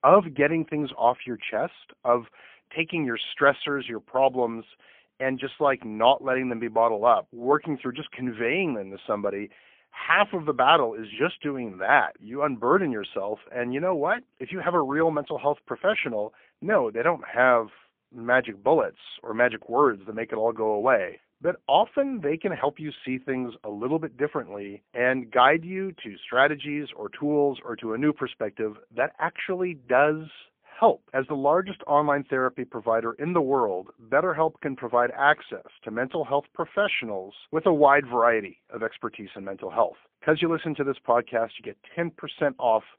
of getting things off your chest, of taking your stressors, your problems, and just like not letting them be bottled up, working through just conveying them to somebody, half of the battle is just doing that. You unburden yourself. And you know what? If you have a real mental health professional, no, they don't have magic bullets or magic words that make it all go away. But often they can help you see things a little bit differently and guide you to strategies or tools or to a new perspective that actually does help. As the largest online therapy provider in the world, BetterHelp can provide access to mental health professionals with a wide variety of expertise in mental health. Because you listen to this podcast, you get 10% off